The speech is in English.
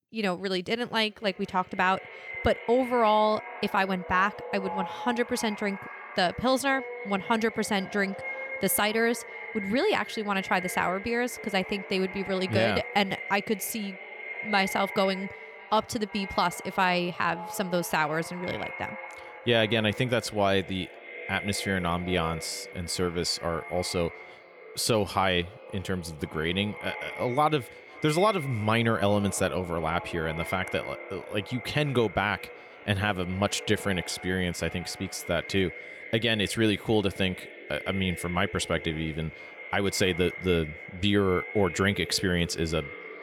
you know, really didn't like like we talked about. But overall, if I went back, I would one hundred percent drink the pilsner, one hundred percent drink the ciders. Would really actually want to try the sour beers because I think they would be really good. Yeah. And I could see myself going up to the B plus if I have some of those sours and really like them. Yeah, again, I think that's why the atmosphere and ambiance and service are also so high in terms of the grading. A, a lot of there's a lot of minor elements that overlap here and the fact that like you can go back and have a much different experience i think speaks to that too again it's really cool to think i mean from my perspective even i would say the, the beer or drink experience is a